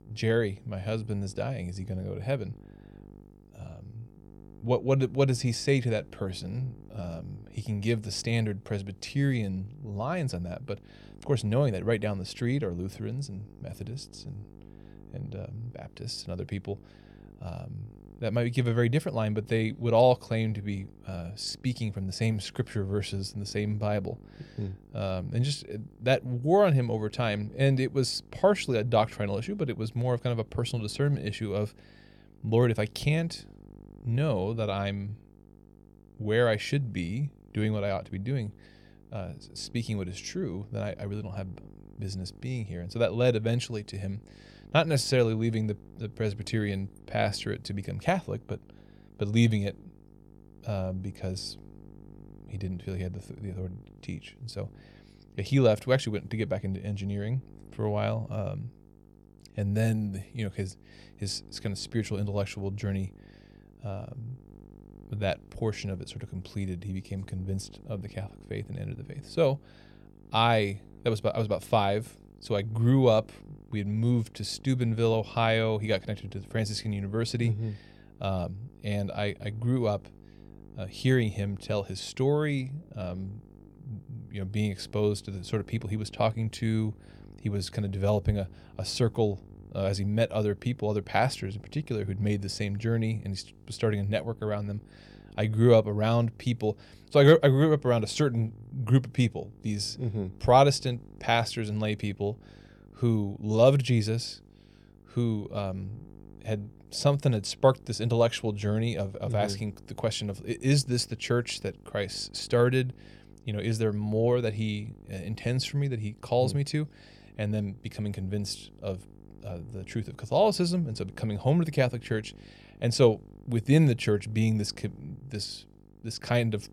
Jerry, my husband is dying, is he going to go to heaven? Um, what, what, what does he say to that person? Um, he can give the standard Presbyterian lines on that. But of course, knowing that right down the street are Lutherans and Methodists and, and um, Baptists and other people um, that might give a very different line, but they would all claim to be uh, speaking from the same scripture verses in the same Bible. Mm-hmm. Um, and just uh, that wore on him over time. And it was partially a doctrinal issue, but it was more of kind of a personal discernment issue of, Lord, if I can't. Know that I'm where I should be, doing what I ought to be doing, uh, speaking what is true. that I, I really don't have business being here, and so that led eventually to him, not necessarily leaving the, the Presbyterian pastorate to become Catholic, but but leaving it uh, because he didn't feel he had the, th- the authority to teach. And so he left. We actually went to get back into engineering for a while, um, and then the, you know his, his his kind of spiritual intellectual journey. Um, that portion of it sort of completed he became convinced of the catholic faith and entered the faith so i that was about i was about five so i grew up we had moved to steubenville ohio he got connected to the franciscan university mm-hmm. um, and i i grew up uh, hearing him tell his story um, you know being exposed to the sort of people he was talking to he was kind of developing a, a circle uh, as he met other people, other pastors in particular, who'd made the same journey and he st- was starting a network around them. I grew up around people. So I grew, I grew up around a certain group of people, these mm-hmm. Protestant pastors and lay people who loved Jesus, who um, had something that sparked this intellectual journey of, of mm-hmm. asking the question of, is this the church that Christ started? You know, is there more that he uh, intends for me, that he calls mm-hmm. me to, and then becoming convinced of, uh, the truth of Catholicism, and so coming home to the Catholic Church, and so within the Church, being this this this kind of